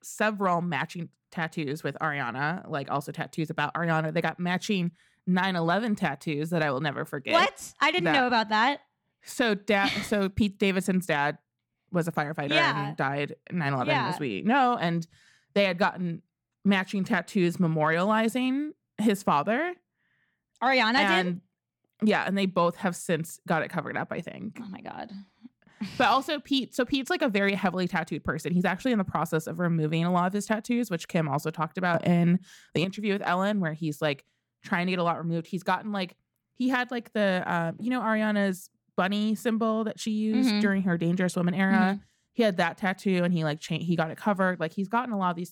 several matching tattoos with Ariana, like also tattoos about Ariana. They got matching 9/11 tattoos that I will never forget. What? I didn't that. know about that. So dad, so Pete Davidson's dad was a firefighter yeah. and he died in 9/11, yeah. as we know, and they had gotten matching tattoos memorializing his father. Ariana and, did. Yeah, and they both have since got it covered up. I think. Oh my god but also pete so pete's like a very heavily tattooed person he's actually in the process of removing a lot of his tattoos which kim also talked about in the interview with ellen where he's like trying to get a lot removed he's gotten like he had like the um uh, you know ariana's bunny symbol that she used mm-hmm. during her dangerous woman era mm-hmm. he had that tattoo and he like cha- he got it covered like he's gotten a lot of